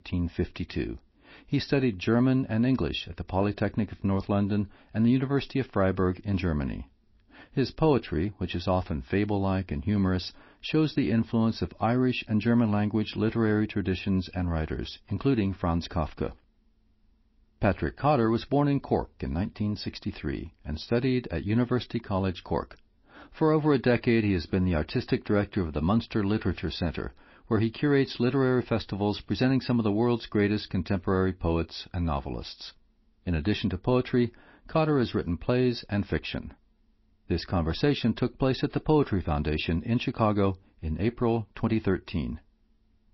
He studied German and English at the Polytechnic of North London and the University of Freiburg in Germany. His poetry, which is often fable like and humorous, shows the influence of Irish and German language literary traditions and writers, including Franz Kafka. Patrick Cotter was born in Cork in 1963 and studied at University College, Cork. For over a decade, he has been the artistic director of the Munster Literature Center, where he curates literary festivals presenting some of the world's greatest contemporary poets and novelists. In addition to poetry, Cotter has written plays and fiction. This conversation took place at the Poetry Foundation in Chicago in April